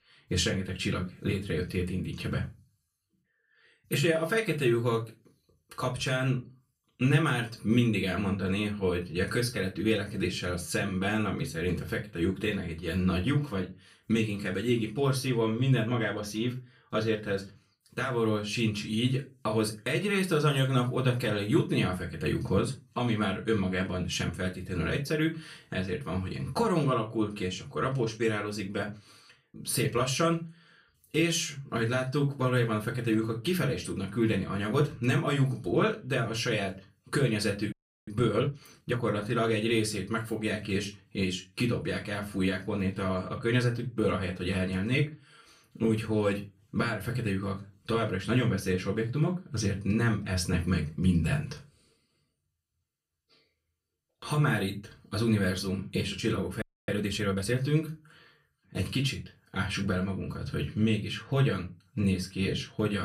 és rengeteg csillag létrejöttét indítja be. És ugye a fekete a kapcsán nem árt mindig elmondani, hogy a közkeretű vélekedéssel szemben, ami szerint a fekete lyuk tényleg egy ilyen nagy lyuk, vagy még inkább egy égi porszívon mindent magába szív, azért ez távolról sincs így, ahhoz egyrészt az anyagnak oda kell jutnia a fekete lyukhoz, ami már önmagában sem feltétlenül egyszerű, ezért van, hogy ilyen korong alakul ki, és akkor a bó be szép lassan, és ahogy láttuk, valójában a fekete lyukak kifelé is tudnak küldeni anyagot, nem a lyukból, de a saját környezetükből gyakorlatilag egy részét megfogják és, és kidobják, elfújják onéta a környezetükből, ahelyett, hogy elnyelnék. Úgyhogy bár a fekete továbbra is nagyon veszélyes objektumok, azért nem esznek meg mindent. Ha már itt az univerzum és a csillagok fejlődéséről beszéltünk, egy kicsit ássuk bele magunkat, hogy mégis hogyan néz ki, és